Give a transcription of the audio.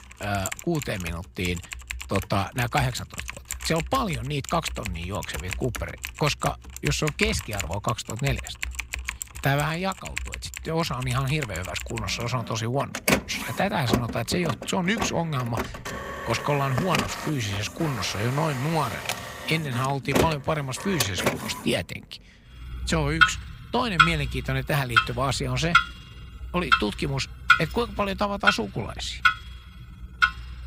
ö, kuuteen minuuttiin tota, nämä 18-vuotiaat. Se on paljon niitä kaksi tonnia juoksevia Cooperin, Koska jos on keskiarvoa 2400, Ja tämä vähän jakautuu. Että osa on ihan hirveän hyvässä kunnossa, osa on tosi huonossa kunnossa. Ja tätä sanotaan, että se, jo, se on yksi ongelma, koska ollaan huonossa fyysisessä kunnossa jo noin nuorena. ennenhan oltiin paljon paremmassa fyysisessä kunnossa tietenkin. Se on yksi. Toinen mielenkiintoinen tähän liittyvä asia on se, oli tutkimus, että kuinka paljon tavataan